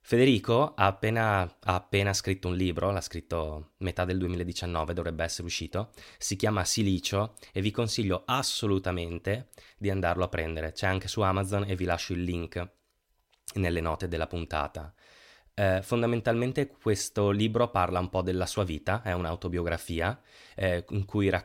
Federico ha appena, ha appena scritto un libro, l'ha scritto metà del 2019 dovrebbe essere uscito, si chiama Silicio e vi consiglio assolutamente di andarlo a prendere, c'è anche su Amazon e vi lascio il link. Nelle note della puntata. Eh, fondamentalmente, questo libro parla un po' della sua vita, è un'autobiografia eh, in cui